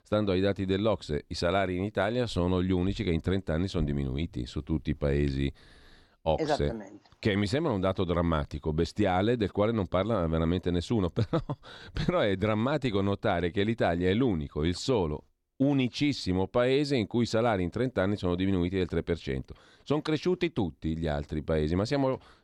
Stando ai dati dell'Ocse, i salari in Italia sono gli unici che in 30 anni sono diminuiti su tutti i paesi Ocse. Che mi sembra un dato drammatico, bestiale, del quale non parla veramente nessuno. Però, però è drammatico notare che l'Italia è l'unico, il solo, unicissimo paese in cui i salari in 30 anni sono diminuiti del 3%. Sono cresciuti tutti gli altri paesi, ma siamo